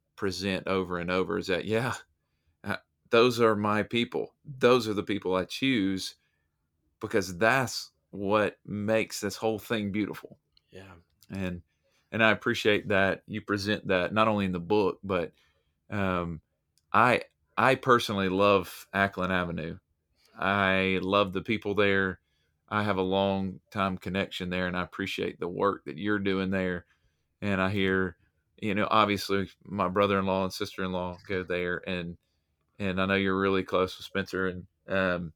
present over and over is that yeah I, those are my people those are the people i choose because that's what makes this whole thing beautiful yeah and and I appreciate that you present that not only in the book, but um, i I personally love Ackland Avenue. I love the people there. I have a long time connection there, and I appreciate the work that you're doing there. and I hear you know, obviously my brother-in-law and sister-in-law go there and and I know you're really close with Spencer and um,